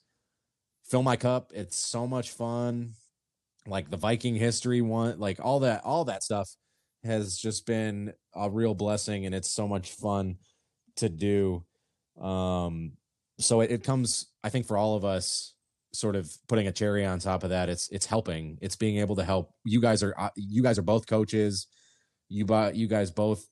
fill my cup it's so much fun like the viking history one like all that all that stuff has just been a real blessing and it's so much fun to do um so it, it comes i think for all of us sort of putting a cherry on top of that it's it's helping it's being able to help you guys are you guys are both coaches you bought. You guys both